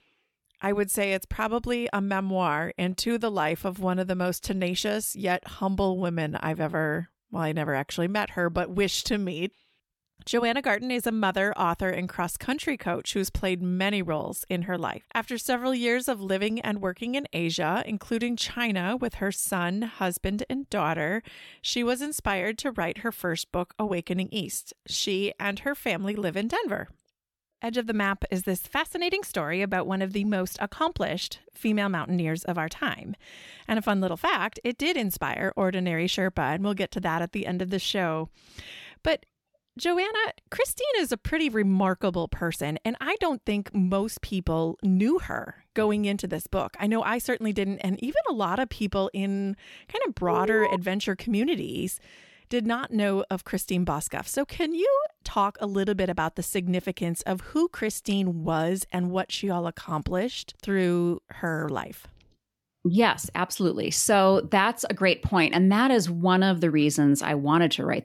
I would say it's probably a memoir into the life of one of the most tenacious yet humble women I've ever, well, I never actually met her, but wished to meet. Joanna Garten is a mother, author, and cross country coach who's played many roles in her life. After several years of living and working in Asia, including China, with her son, husband, and daughter, she was inspired to write her first book, Awakening East. She and her family live in Denver. Edge of the Map is this fascinating story about one of the most accomplished female mountaineers of our time. And a fun little fact it did inspire Ordinary Sherpa, and we'll get to that at the end of the show. But Joanna, Christine is a pretty remarkable person and I don't think most people knew her going into this book. I know I certainly didn't and even a lot of people in kind of broader adventure communities did not know of Christine Boscoff. So can you talk a little bit about the significance of who Christine was and what she all accomplished through her life? Yes, absolutely. So that's a great point and that is one of the reasons I wanted to